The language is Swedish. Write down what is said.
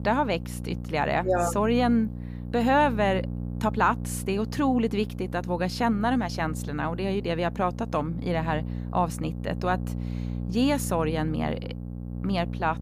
har växt ytterligare. Ja. Sorgen behöver ta plats. Det är otroligt viktigt att våga känna de här känslorna och det är ju det vi har pratat om i det här avsnittet. Och att ge sorgen mer, mer